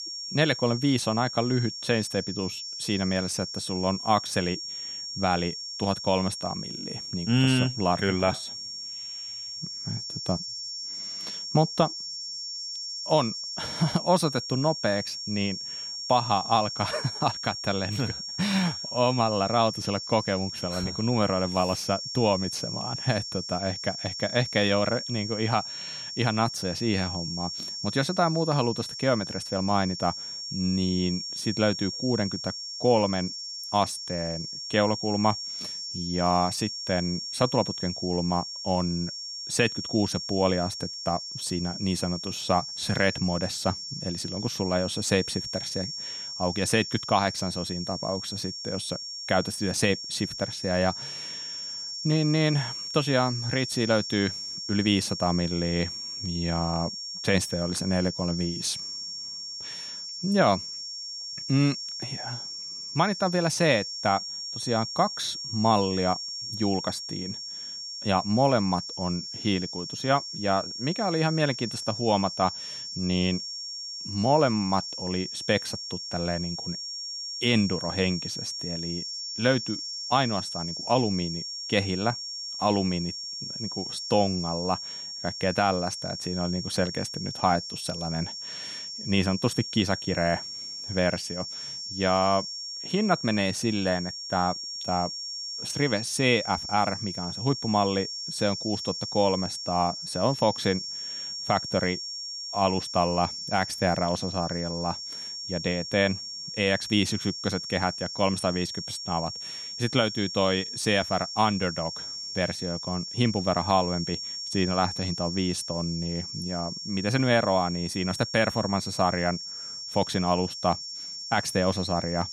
on aika lyhyt chain pituus siinä mielessä, että sulla on akseliväli 1300 milliä. Niin kuin mm, tässä Kyllä. Tota. Mutta on osoitettu nopeaksi, niin paha alka, alkaa, alkaa no. omalla rautaisella kokemuksella niin kuin numeroiden valossa tuomitsemaan. Että tota, ehkä, ehkä, ehkä, ei ole niin kuin ihan, ihan, natsoja natseja siihen hommaan. Mutta jos jotain muuta haluaa tuosta geometriasta vielä mainita, niin siitä löytyy 63 asteen keulokulma ja sitten satulaputken kulma on 76,5 astetta siinä niin sanotussa Shred-modessa, eli silloin kun sulla ei ole seip auki, ja 78 on siinä tapauksessa sitten, jossa käytäisiin seip ja niin, niin tosiaan Ritsi löytyy yli 500 milliä, ja Chainstay oli se 435. Joo. Mm, yeah. Mainitaan vielä se, että tosiaan kaksi mallia julkaistiin, ja molemmat on hiilikuituisia. Ja mikä oli ihan mielenkiintoista huomata, niin molemmat oli speksattu tälleen niin kuin endurohenkisesti, eli löytyi ainoastaan niin kuin alumiinikehillä, alumiini niin kuin stongalla ja kaikkea tällaista, että siinä oli niin kuin selkeästi nyt haettu sellainen niin sanotusti kisakireä versio. Ja hinnat menee silleen, että tämä Strive CFR, mikä on se huippumalli, se on 6300, se on Foxin Factory alustalla, XTR osasarjalla ja DTn EX511 kehät ja 350 navat. Sitten löytyy toi CFR Underdog versio, joka on himpun verran halvempi. Siinä lähtöhinta on 5 tonnia. Ja mitä se nyt eroaa, niin siinä on sitten performanssasarjan Foxin alusta, XT-osasarja,